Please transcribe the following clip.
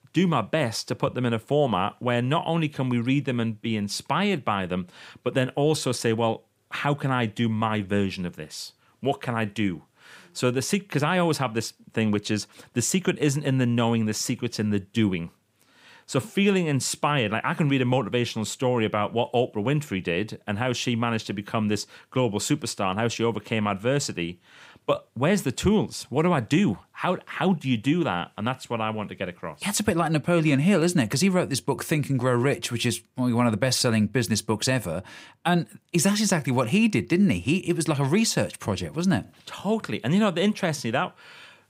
do my best to put them in a format where not only can we read them and be inspired by them but then also say well how can i do my version of this what can i do so the secret because i always have this thing which is the secret isn't in the knowing the secret's in the doing so feeling inspired, like i can read a motivational story about what oprah winfrey did and how she managed to become this global superstar and how she overcame adversity. but where's the tools? what do i do? how, how do you do that? and that's what i want to get across. yeah, it's a bit like napoleon hill, isn't it? because he wrote this book, think and grow rich, which is one of the best-selling business books ever. and is that exactly what he did? didn't he? he? it was like a research project, wasn't it? totally. and you know, the interesting thing